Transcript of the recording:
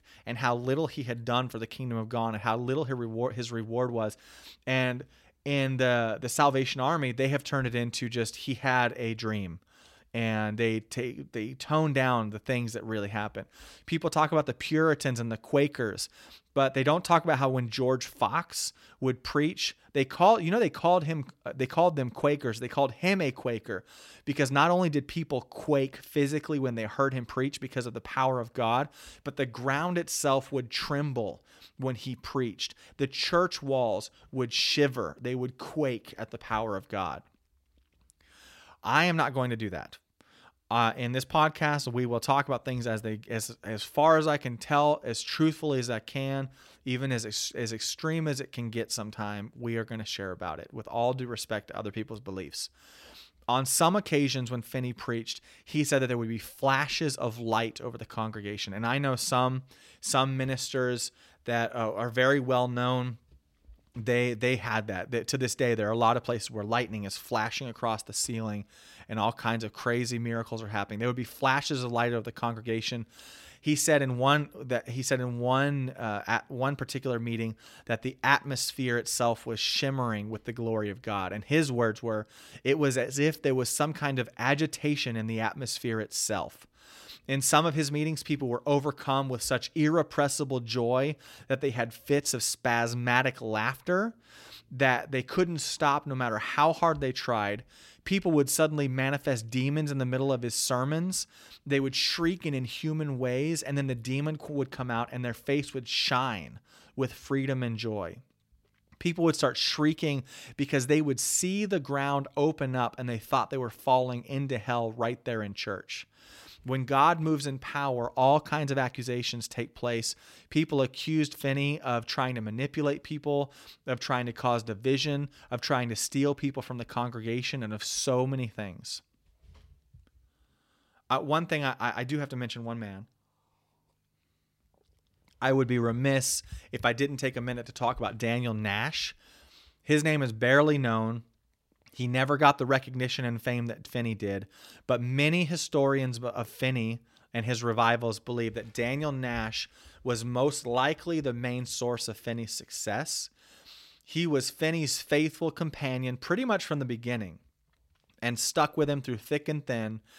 and how little he had done for the kingdom of God and how little his reward his reward was. And in the, the Salvation Army, they have turned it into just he had a dream and they take they tone down the things that really happen. People talk about the puritans and the quakers, but they don't talk about how when George Fox would preach, they call you know they called him they called them quakers. They called him a Quaker because not only did people quake physically when they heard him preach because of the power of God, but the ground itself would tremble when he preached. The church walls would shiver. They would quake at the power of God i am not going to do that uh, in this podcast we will talk about things as they as as far as i can tell as truthfully as i can even as ex- as extreme as it can get sometime we are going to share about it with all due respect to other people's beliefs on some occasions when finney preached he said that there would be flashes of light over the congregation and i know some some ministers that are, are very well known they they had that they, to this day there are a lot of places where lightning is flashing across the ceiling and all kinds of crazy miracles are happening there would be flashes of light of the congregation he said in one that he said in one uh, at one particular meeting that the atmosphere itself was shimmering with the glory of god and his words were it was as if there was some kind of agitation in the atmosphere itself in some of his meetings, people were overcome with such irrepressible joy that they had fits of spasmodic laughter that they couldn't stop no matter how hard they tried. People would suddenly manifest demons in the middle of his sermons. They would shriek in inhuman ways, and then the demon would come out and their face would shine with freedom and joy. People would start shrieking because they would see the ground open up and they thought they were falling into hell right there in church. When God moves in power, all kinds of accusations take place. People accused Finney of trying to manipulate people, of trying to cause division, of trying to steal people from the congregation, and of so many things. Uh, one thing I, I do have to mention one man. I would be remiss if I didn't take a minute to talk about Daniel Nash. His name is barely known. He never got the recognition and fame that Finney did. But many historians of Finney and his revivals believe that Daniel Nash was most likely the main source of Finney's success. He was Finney's faithful companion pretty much from the beginning and stuck with him through thick and thin.